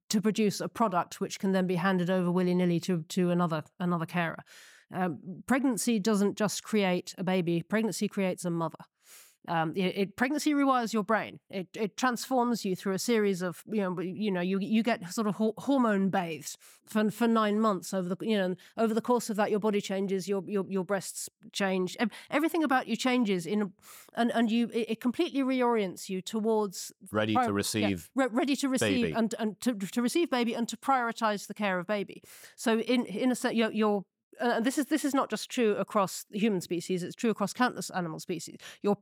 to produce a product which can then be handed over willy-nilly to, to another another carer. Um, pregnancy doesn't just create a baby. Pregnancy creates a mother. Um, it, it pregnancy rewires your brain it it transforms you through a series of you know you, you know you you get sort of ho- hormone bathed for for nine months over the you know and over the course of that your body changes your your your breasts change everything about you changes in and and you it completely reorients you towards ready prior- to receive yeah, re- ready to receive baby. and, and to, to receive baby and to prioritize the care of baby so in in a set you're, you're and uh, this is this is not just true across the human species; it's true across countless animal species. You're